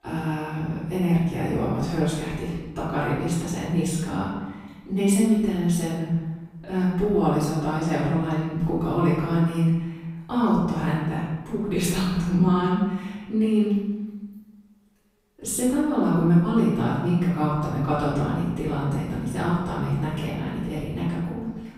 ö, energiajuomat, hölskähti takarivistä sen niskaa, niin se miten sen puoliso tai seuralainen kuka olikaan, niin auttoi häntä puhdistautumaan, niin se tavallaan, kun me valitaan, että minkä kautta me katsotaan niitä tilanteita, niin se auttaa meitä näkemään niitä eri näkökulmia.